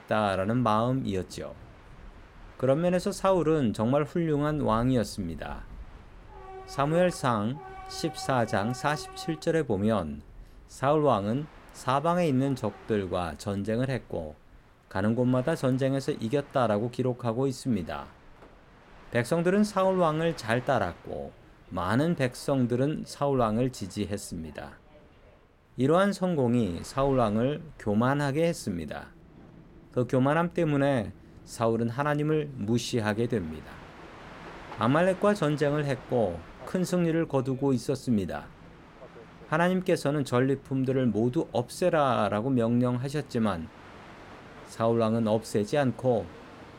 마음이었죠. 그런 면에서 사울은 정말 훌륭한 왕이었습니다. 사무엘상 14장 47절에 보면 사울 왕은 사방에 있는 적들과 전쟁을 했고, 가는 곳마다 전쟁에서 이겼다라고 기록하고 있습니다. 백성들은 사울왕을 잘 따랐고, 많은 백성들은 사울왕을 지지했습니다. 이러한 성공이 사울왕을 교만하게 했습니다. 그 교만함 때문에 사울은 하나님을 무시하게 됩니다. 아말렛과 전쟁을 했고, 큰 승리를 거두고 있었습니다. 하나님께서는 전리품들을 모두 없애라 라고 명령하셨지만 사울왕은 없애지 않고